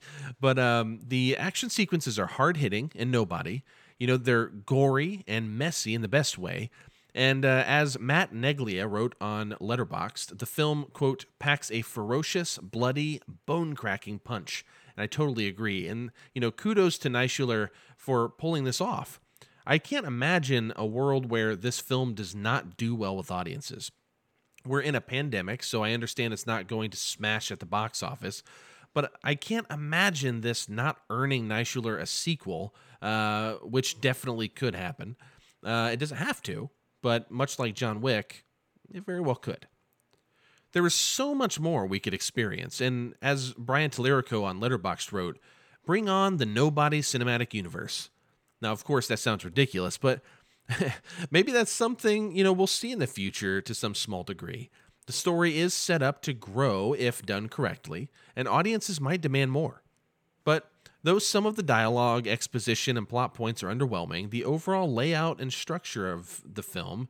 But um, the action sequences are hard hitting and nobody. You know, they're gory and messy in the best way. And uh, as Matt Neglia wrote on Letterboxd, the film, quote, packs a ferocious, bloody, bone cracking punch. I totally agree. And, you know, kudos to Nyshuler for pulling this off. I can't imagine a world where this film does not do well with audiences. We're in a pandemic, so I understand it's not going to smash at the box office, but I can't imagine this not earning Nyshuler a sequel, uh, which definitely could happen. Uh, it doesn't have to, but much like John Wick, it very well could. There is so much more we could experience, and as Brian Tolerico on Letterboxd wrote, bring on the nobody cinematic universe. Now, of course, that sounds ridiculous, but maybe that's something you know we'll see in the future to some small degree. The story is set up to grow if done correctly, and audiences might demand more. But though some of the dialogue, exposition, and plot points are underwhelming, the overall layout and structure of the film